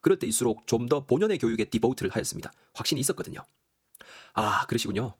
그럴 때일수록 좀더 본연의 교육에 디보트를 하였습니다. 확신이 있었거든요. 아 그러시군요.